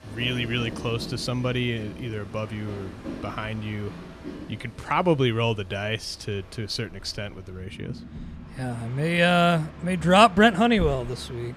really, really close to somebody, either above you or behind you, you can probably roll the dice to to a certain extent with the ratios. Yeah, I may uh may drop Brent Honeywell this week.